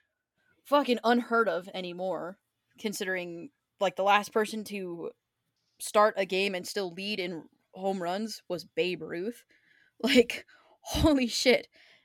fucking unheard of anymore, considering. Like the last person to start a game and still lead in home runs was Babe Ruth. Like, holy shit!